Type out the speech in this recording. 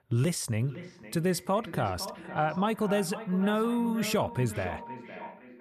listening to this podcast uh, michael there's no shop is there